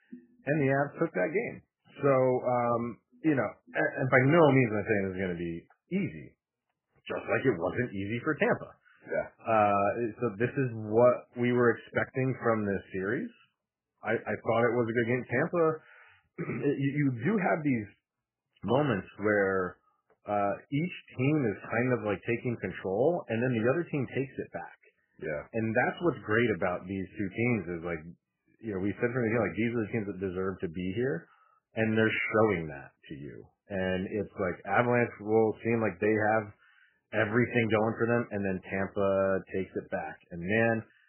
And the Avs took that game. So, um, you know, and by no means am I saying this is going to be easy, just like it wasn't easy for Tampa. Yeah. Uh, so, this is what we were expecting from this series. I, I thought it was a good game. Tampa, you, you do have these moments where uh, each team is kind of like taking control and then the other team takes it back. Yeah. And that's what's great about these two teams is like, you know, we said from the beginning, like, these are the teams that deserve to be here. And they're showing that to you. And it's like Avalanche will seem like they have everything going for them. And then Tampa takes it back. And man,